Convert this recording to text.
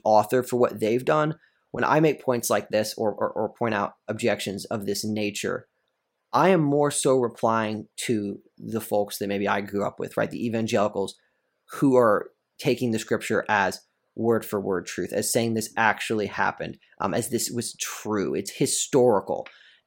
author for what they've done. When I make points like this or, or, or point out objections of this nature, I am more so replying to the folks that maybe I grew up with, right? The evangelicals who are taking the scripture as word for word truth, as saying this actually happened, um, as this was true. It's historical.